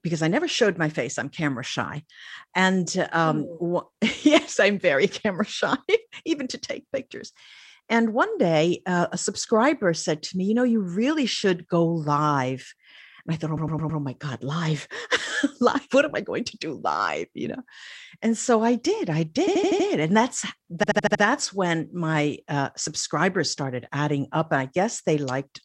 because i never showed my face i'm camera shy and um, yes i'm very camera shy even to take pictures and one day uh, a subscriber said to me you know you really should go live and i thought oh my god live live what am i going to do live you know and so i did i did and that's that's when my uh, subscribers started adding up i guess they liked